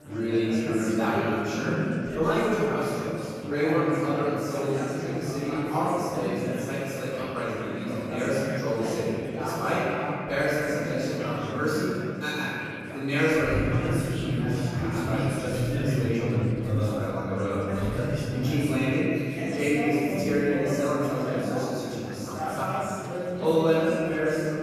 Really easy to remember that one, I'm sure. The language of Westeros. Grey Worm and other Unsullied infiltrate the city, arm the slaves, and incite a slave uprising that leaves Daenerys in control of the city. Despite Barristan's suggestion to offer mercy, uh-uh. Daenerys orders 163 masters crucified as justice for the slave children crucified along the road. In King's Landing, Jaime visits Tyrion in his cell and tells him that Cersei is searching for Sansa. Olena prepares to